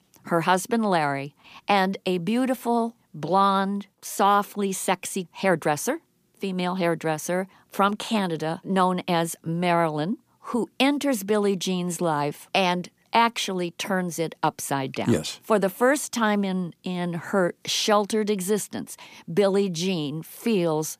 her husband Larry, and a beautiful, blonde, softly sexy hairdresser, female hairdresser from Canada known as Marilyn, who enters Billie Jean's life and actually turns it upside down. Yes. For the first time in, in her sheltered existence, Billie Jean feels